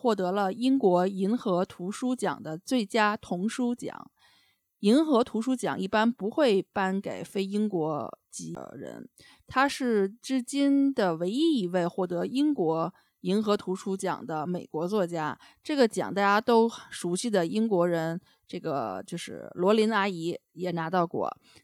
得了英国银河图书奖的最佳童书奖。银河图书奖一般不会颁给非英国籍的人，他是至今的唯一一位获得英国。银河图书奖的美国作家，这个奖大家都熟悉的英国人，这个就是罗琳阿姨也拿到过。